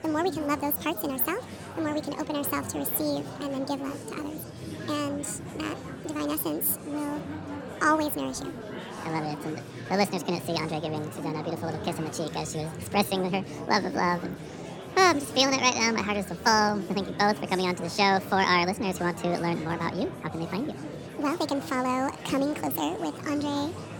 the more we can love those parts in ourselves, the more we can open ourselves to receive and then give love to others. And that divine essence will always nourish you. I love it. And the listeners couldn't see andre giving susanna a beautiful little kiss on the cheek as she was expressing her love of love and oh, i'm just feeling it right now my heart is so full thank you both for coming on to the show for our listeners who want to learn more about you how can they find you well they can follow coming closer with andre